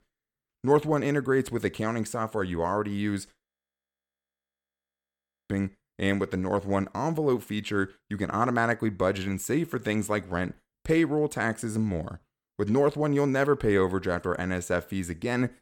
North One integrates with accounting software you already use, bookkeeping, and with the North One envelope feature, you can automatically budget and save for things like rent, payroll, taxes, and more. With North One, you'll never pay overdraft or NSF fees again,